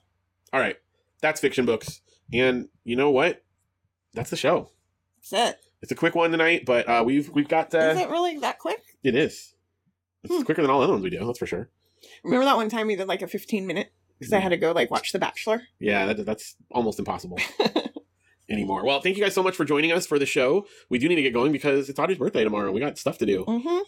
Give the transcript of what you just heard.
All right. That's fiction books. And you know what? That's the show. That's it. It's a quick one tonight, but uh, we've we've got uh, Is it really that quick? It is. It's hmm. quicker than all the ones we do, that's for sure. Remember that one time we did like a 15 minute cuz mm. I had to go like watch The Bachelor? Yeah, that that's almost impossible anymore. Well, thank you guys so much for joining us for the show. We do need to get going because it's Audrey's birthday tomorrow. We got stuff to do. Mm-hmm.